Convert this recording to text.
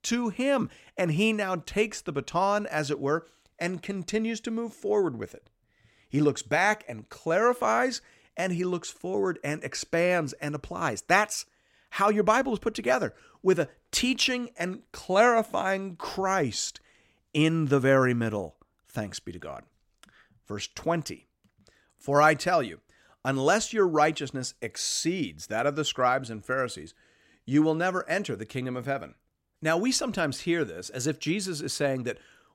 to him. And he now takes the baton, as it were, and continues to move forward with it. He looks back and clarifies, and he looks forward and expands and applies. That's how your Bible is put together, with a teaching and clarifying Christ in the very middle. Thanks be to God. Verse 20 For I tell you, Unless your righteousness exceeds that of the scribes and Pharisees, you will never enter the kingdom of heaven. Now, we sometimes hear this as if Jesus is saying that